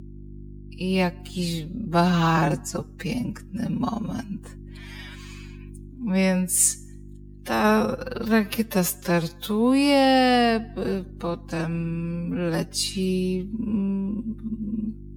I jakiś bardzo piękny moment. Więc ta rakieta startuje, potem leci